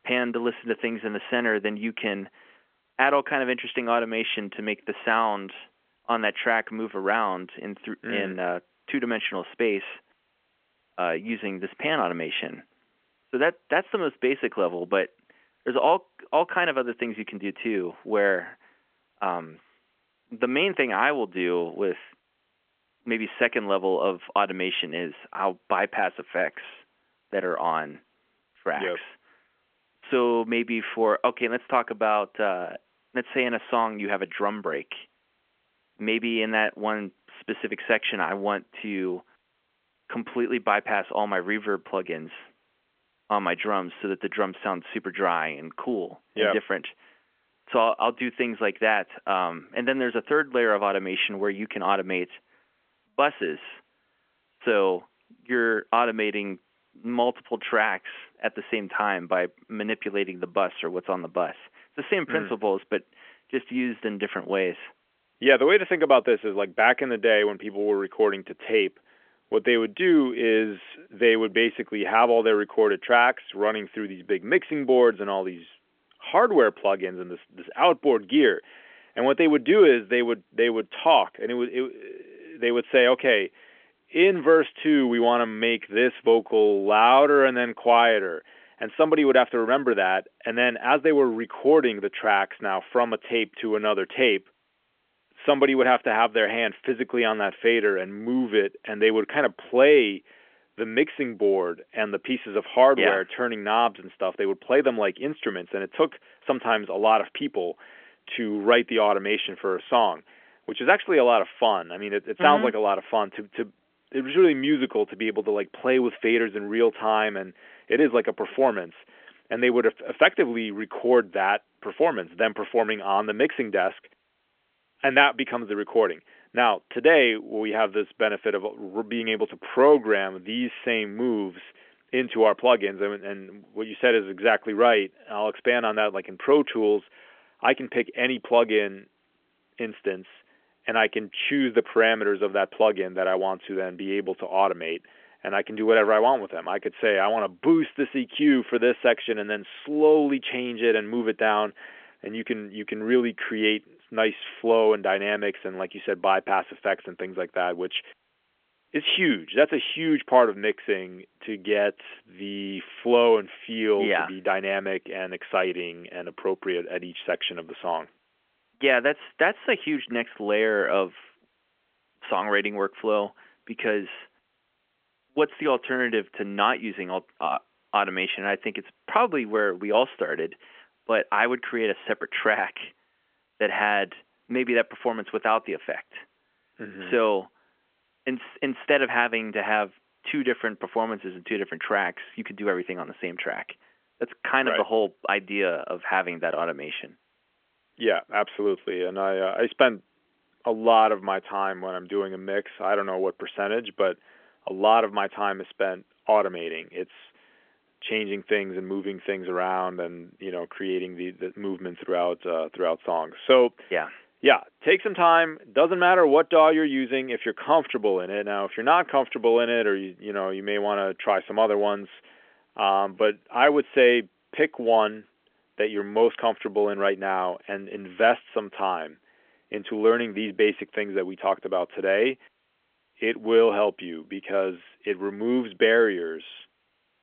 panned to listen to things in the center then you can add all kind of interesting automation to make the sound on that track, move around in th- mm. in uh, two dimensional space uh, using this pan automation. So that, that's the most basic level, but there's all all kind of other things you can do too. Where um, the main thing I will do with maybe second level of automation is I'll bypass effects that are on tracks. Yep. So maybe for okay, let's talk about uh, let's say in a song you have a drum break maybe in that one specific section i want to completely bypass all my reverb plugins on my drums so that the drums sound super dry and cool yep. and different so I'll, I'll do things like that um, and then there's a third layer of automation where you can automate buses so you're automating multiple tracks at the same time by manipulating the bus or what's on the bus it's the same principles mm. but just used in different ways yeah, the way to think about this is like back in the day when people were recording to tape, what they would do is they would basically have all their recorded tracks running through these big mixing boards and all these hardware plugins and this, this outboard gear. And what they would do is they would they would talk and it would, it, they would say, okay, in verse two, we want to make this vocal louder and then quieter. And somebody would have to remember that. And then as they were recording the tracks now from a tape to another tape, Somebody would have to have their hand physically on that fader and move it, and they would kind of play the mixing board and the pieces of hardware turning knobs and stuff. They would play them like instruments, and it took sometimes a lot of people to write the automation for a song, which is actually a lot of fun. I mean, it it sounds Mm -hmm. like a lot of fun to, to, it was really musical to be able to like play with faders in real time, and it is like a performance. And they would effectively record that performance, them performing on the mixing desk. And that becomes the recording. Now, today, we have this benefit of being able to program these same moves into our plugins. And what you said is exactly right. I'll expand on that. Like in Pro Tools, I can pick any plugin instance and I can choose the parameters of that plugin that I want to then be able to automate. And I can do whatever I want with them. I could say, I want to boost the EQ for this section and then slowly change it and move it down. And you can you can really create nice flow and dynamics and like you said bypass effects and things like that, which is huge. That's a huge part of mixing to get the flow and feel yeah. to be dynamic and exciting and appropriate at each section of the song. Yeah, that's that's a huge next layer of songwriting workflow because what's the alternative to not using all, uh, automation? And I think it's probably where we all started. But I would create a separate track that had maybe that performance without the effect. Mm-hmm. So in, instead of having to have two different performances and two different tracks, you could do everything on the same track. That's kind right. of the whole idea of having that automation. Yeah, absolutely. And I uh, I spend a lot of my time when I'm doing a mix. I don't know what percentage, but a lot of my time is spent automating. It's changing things and moving things around and you know creating the, the movement throughout uh, throughout songs so yeah yeah take some time doesn't matter what doll you're using if you're comfortable in it now if you're not comfortable in it or you, you know you may want to try some other ones um, but i would say pick one that you're most comfortable in right now and invest some time into learning these basic things that we talked about today it will help you because it removes barriers